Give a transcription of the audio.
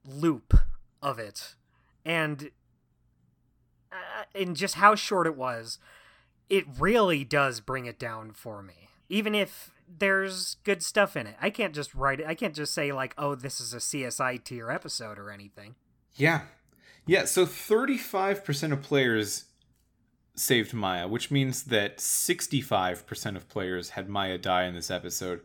loop of it, and in uh, just how short it was, it really does bring it down for me. Even if there's good stuff in it, I can't just write it. I can't just say like, "Oh, this is a CSI tier episode" or anything. Yeah. Yeah, so thirty five percent of players saved Maya, which means that sixty five percent of players had Maya die in this episode.